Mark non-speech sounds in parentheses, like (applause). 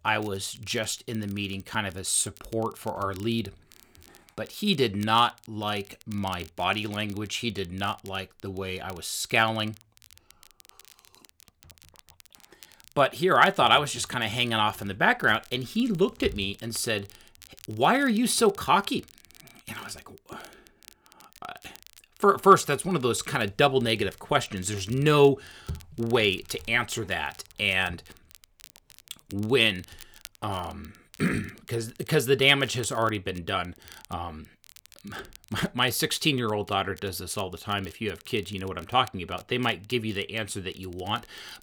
i was just in the meeting kind of as support for our lead but he did not like my body language he did not like the way i was scowling but here I thought I was just kind of hanging off in the background and he looked at me and said why are you so cocky? And I was like for uh, first that's one of those kind of double negative questions there's no way to answer that and when um cuz (clears throat) cuz the damage has already been done um my 16 year old daughter does this all the time. If you have kids, you know what I'm talking about. They might give you the answer that you want,